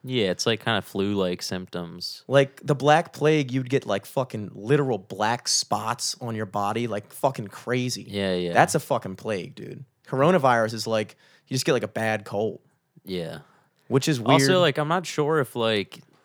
Yeah, it's like kind of flu like symptoms. Like the black plague you'd get like fucking literal black spots on your body like fucking crazy. Yeah, yeah. That's a fucking plague, dude. Coronavirus is like you just get like a bad cold. Yeah. Which is weird. Also like I'm not sure if like